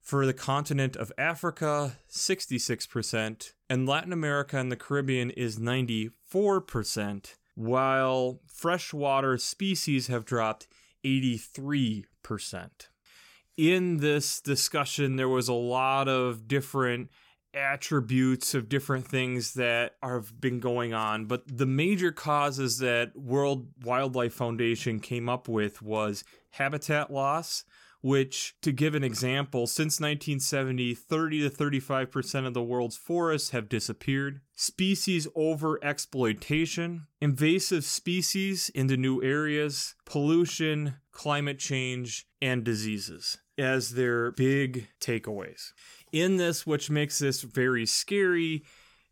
For the continent of Africa, 66%. And Latin America and the Caribbean is 94%, while freshwater species have dropped 83%. In this discussion, there was a lot of different attributes of different things that are, have been going on, but the major causes that World Wildlife Foundation came up with was habitat loss, which to give an example, since 1970, 30 to 35% of the world's forests have disappeared, species over exploitation, invasive species into new areas, pollution, climate change, and diseases as their big takeaways in this which makes this very scary